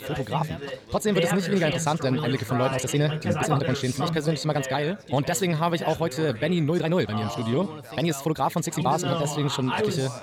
Fotografen. Trotzdem wird es nicht weniger interessant, denn Einblicke von Leuten aus der Szene, die ein bisschen im Hintergrund stehen, finde ich persönlich immer ganz geil. Und deswegen habe ich auch heute Benny 030 bei mir im Studio. Benny ist Fotograf von 16 Bars und hat deswegen schon etliche